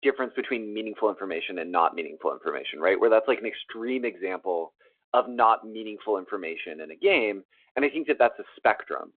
difference between meaningful information and not meaningful information right where that's like an extreme example of not meaningful information in a game and i think that that's a spectrum